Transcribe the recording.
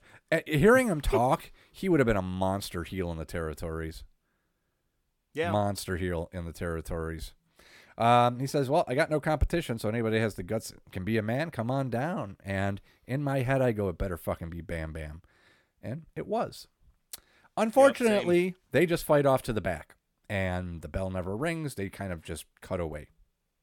uh, hearing him talk, he would have been a monster heel in the territories. Yeah. Monster heel in the territories. Um, he says, Well, I got no competition, so anybody has the guts can be a man, come on down. And in my head I go, it better fucking be bam bam. And it was. Unfortunately, yep, they just fight off to the back and the bell never rings. They kind of just cut away